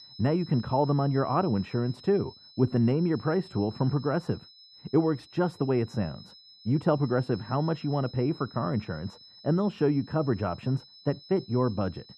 Now you can call them on your auto insurance too with the Name Your Price tool from Progressive. It works just the way it sounds. You tell Progressive how much you want to pay for car insurance, and they'll show you coverage options that fit your budget.